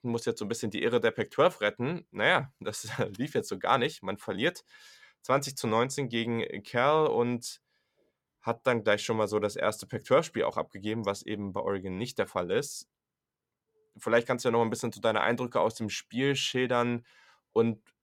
muss jetzt so ein bisschen die Irre der Pac-12 retten. Naja, das lief jetzt so gar nicht. Man verliert. 20 zu 19 gegen Kerl und hat dann gleich schon mal so das erste Pac-12-Spiel auch abgegeben, was eben bei Oregon nicht der Fall ist. Vielleicht kannst du ja noch ein bisschen zu so deine Eindrücke aus dem Spiel schildern und